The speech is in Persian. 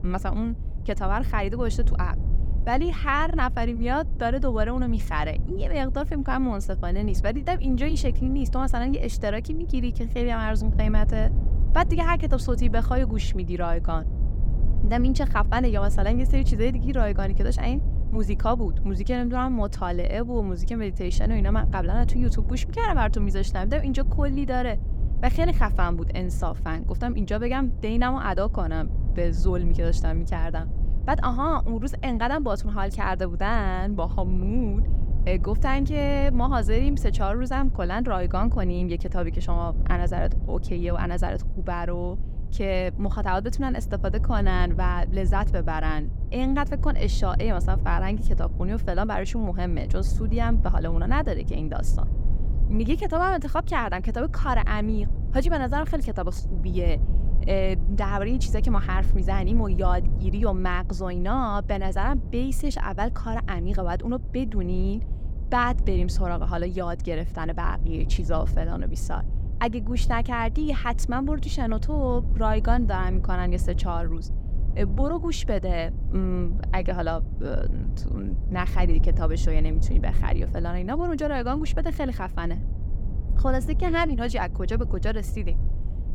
مثلا اون کتاب رو خریده گذاشته تو اپ ولی هر نفری میاد داره دوباره اونو میخره این یه مقدار فکر کنم منصفانه نیست ولی دیدم اینجا این شکلی نیست تو مثلا یه اشتراکی میگیری که خیلی هم ارزون قیمته بعد دیگه هر کتاب صوتی بخوای و گوش میدی رایگان دیدم این چه خفنه یا مثلا یه سری چیزای دیگه رایگانی که داشت این موزیکا بود موزیک نمیدونم مطالعه و موزیک مدیتیشن و اینا من قبلا تو یوتیوب گوش می‌کردم براتون می‌ذاشتم دیدم اینجا کلی داره و خیلی خفن بود انصافا گفتم اینجا بگم دینمو ادا کنم به که داشتم میکردم. بعد آها اون روز انقدر باتون با حال کرده بودن با مود، گفتن که ما حاضریم سه چهار روزم کلا رایگان کنیم یه کتابی که شما از نظرت اوکیه و از نظرت خوبه رو که مخاطبات بتونن استفاده کنن و لذت ببرن انقدر فکر کن اشاعه مثلا فرهنگ کتابخونی و فلان براشون مهمه چون سودی هم به حال اونها نداره که این داستان میگه کتابم انتخاب کردم کتاب کار عمیق حاجی به نظرم خیلی کتاب خوبیه درباره این چیزایی که ما حرف میزنیم و یادگیری و مغز و اینا به نظرم بیسش اول کار عمیقه باید اونو بدونین بعد بریم سراغ حالا یاد گرفتن بقیه چیزا و فلان و بیسار. اگه گوش نکردی حتما برو تو شنوتو رایگان دارن میکنن یه سه چهار روز برو گوش بده اگه حالا نخریدی کتابش رو یا نمیتونی بخری و فلان اینا برو اونجا رایگان گوش بده خیلی خفنه خلاصه که همین از کجا به کجا رسیده؟